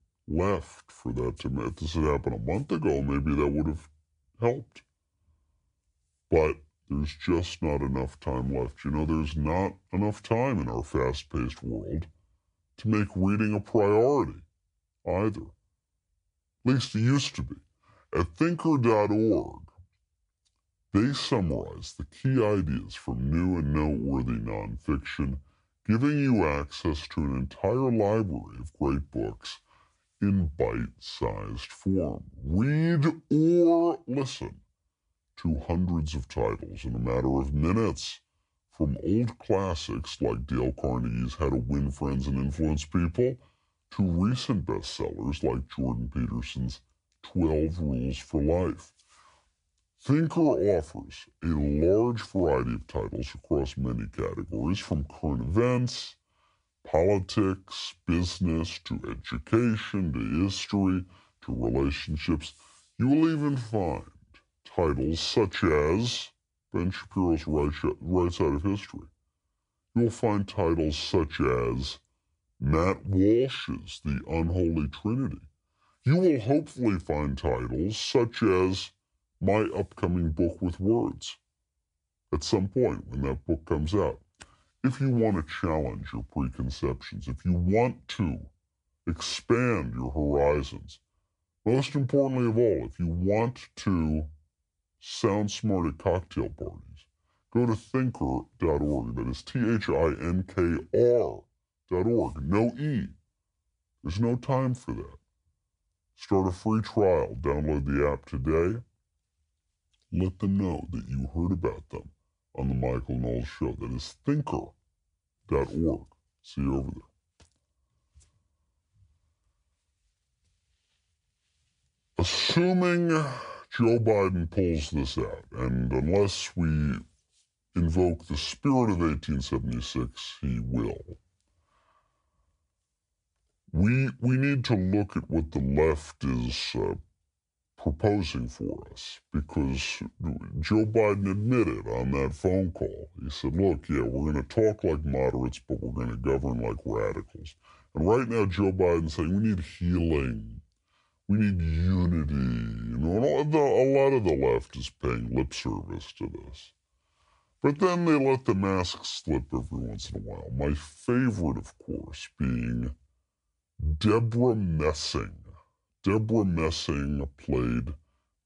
left for that to. If this had happened a month ago, maybe that would have helped. But there's just not enough time left. You know, there's not enough time in our fast-paced world to make reading a priority, either. At least it used to be. At thinker.org, they summarize the key ideas from new and noteworthy nonfiction, giving you access to an entire library of great books in bite-sized form. Read or listen to hundreds of titles in a matter of minutes. From old classics like Dale Carnegie's How to Win Friends and Influence People to recent bestsellers like Jordan Peterson's 12 Rules for Life. Thinker offers a large variety of titles across many categories from current events, politics, business, to education, to history, to relationships. You will even find titles such as Ben Shapiro's Right, right Side of History. You will find titles such as Matt Walsh's The Unholy Trinity. You will hopefully find titles such as My Upcoming Book with Words. At some point, when that book comes out, if you want to challenge your preconceptions, if you want to expand your horizons, most importantly of all, if you want to sound smart at cocktail parties, go to thinker.org. That is T H I N K R.org. No E. There's no time for that. Start a free trial. Download the app today. Let them know that you heard about them on The Michael Knowles Show. That is thinker.org. See you over there. Assuming Joe Biden pulls this out, and unless we invoke the spirit of 1876, he will. We, we need to look at what the left is uh, proposing for us because Joe Biden admitted on that phone call. He said, Look, yeah, we're going to talk like moderates, but we're going to govern like radicals. And right now, Joe Biden's saying we need healing, we need unity. You know, and a lot of the left is paying lip service to this. But then they let the mask slip every once in a while. My favorite, of course, being Deborah Messing deborah messing played